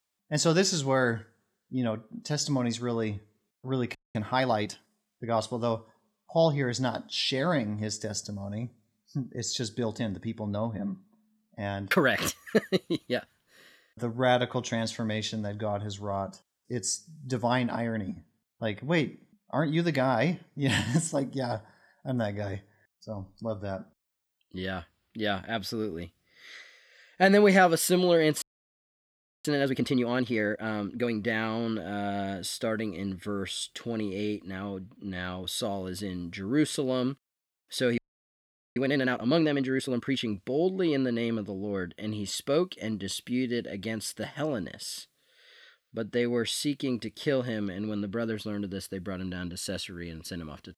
and so this is where you know testimonies really really can highlight the gospel though paul here is not sharing his testimony it's just built in the people know him and correct yeah the radical transformation that God has wrought—it's divine irony. Like, wait, aren't you the guy? Yeah, it's like, yeah, I'm that guy. So, love that. Yeah, yeah, absolutely. And then we have a similar incident as we continue on here, um, going down, uh, starting in verse 28. Now, now Saul is in Jerusalem. So he went in and out among them in Jerusalem preaching boldly in the name of the Lord and he spoke and disputed against the Hellenists. But they were seeking to kill him and when the brothers learned of this they brought him down to Caesarea and sent him off to